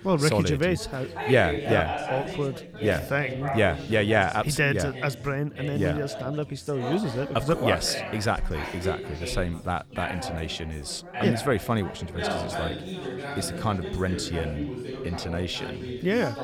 well. Ricky solid Gervais. And, how, yeah, yeah. That yeah awkward. Yeah, thing. Yeah. Yeah. Yeah. Abso- he did yeah. as Brent, and then when yeah. he does stand up, he still uses it because Ab- it works. Yes. Exactly. Exactly. The same. That that intonation is. I yeah. mean it's very funny watching Gervais because it's like it's a kind of Brentian. Intonation, yeah,